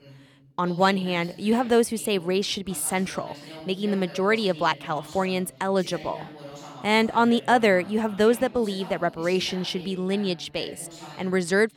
On one hand, you have those who say race should be central, making the majority of black Californians eligible. And on the other, you have those that believe that reparations should be lineage based and reserved